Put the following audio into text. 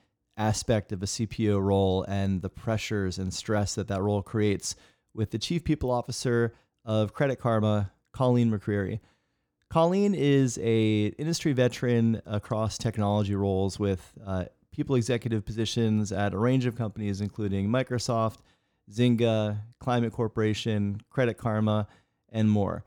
Aspect of a CPO role and the pressures and stress that that role creates with the Chief People Officer of Credit Karma, Colleen McCreary. Colleen is an industry veteran across technology roles with uh, people executive positions at a range of companies, including Microsoft, Zynga, Climate Corporation, Credit Karma, and more.